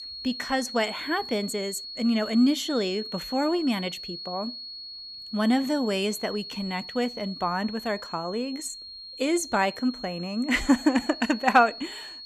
Because what happens is, and you know, initially before we manage people, one of the ways that we connect with and bond with our colleagues is by complaining about